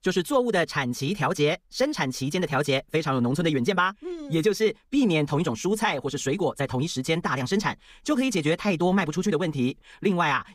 就是作物的产期调节，生产期间的调节，非常有农村的远见吧。嗯。也就是避免同一种蔬菜或是水果在同一时间大量生产，就可以解决太多卖不出去的问题。另外啊